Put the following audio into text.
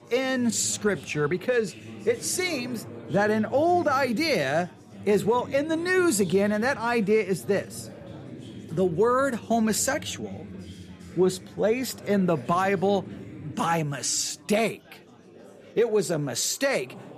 in scripture because it seems that an old idea is well in the news again and that idea is this. The word homosexual was placed in the bible by mistake it was a mistake